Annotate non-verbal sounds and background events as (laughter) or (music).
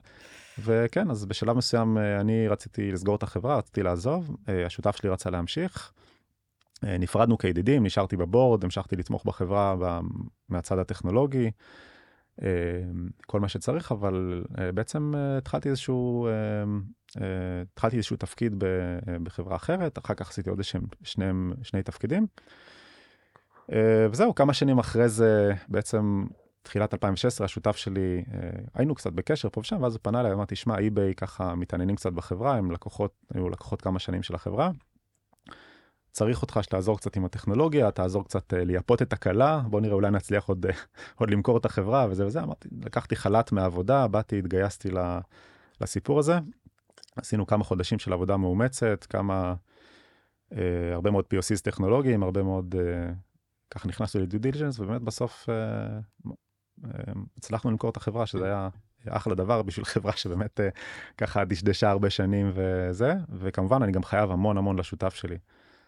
וכן, אז בשלב מסוים אני רציתי לסגור את החברה, רציתי לעזוב, השותף שלי רצה להמשיך. נפרדנו כידידים, נשארתי בבורד, המשכתי לתמוך בחברה מהצד הטכנולוגי, כל מה שצריך, אבל בעצם התחלתי איזשהו, איזשהו תפקיד בחברה אחרת, אחר כך עשיתי עוד איזה שני, שני, שני תפקידים. וזהו, כמה שנים אחרי זה, בעצם תחילת 2016, השותף שלי, היינו קצת בקשר פה ושם, ואז הוא פנה אליי, אמרתי, תשמע, eBay ככה מתעניינים קצת בחברה, הם לקוחות, היו לקוחות כמה שנים של החברה. צריך אותך שתעזור קצת עם הטכנולוגיה, תעזור קצת לייפות את הקלה, בוא נראה, אולי נצליח עוד, (laughs) עוד למכור את החברה וזה וזה. אמרתי, לקחתי חל"ת מהעבודה, באתי, התגייסתי לסיפור הזה. עשינו כמה חודשים של עבודה מאומצת, כמה, אה, הרבה מאוד POCs טכנולוגיים, הרבה מאוד, ככה נכנסנו לדיו דיליג'נס, ובאמת בסוף הצלחנו למכור את החברה, שזה היה אחלה דבר בשביל חברה שבאמת ככה דשדשה הרבה שנים וזה, וכמובן אני גם חייב המון המון לשותף שלי.